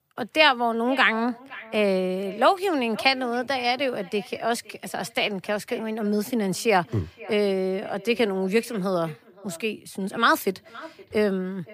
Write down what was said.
og der, hvor nogle gange øh, lovgivningen kan noget, der er det jo, at det kan også... Altså, staten kan også gå ind og medfinansiere, mm. øh, og det kan nogle virksomheder måske synes er meget fedt. Æm,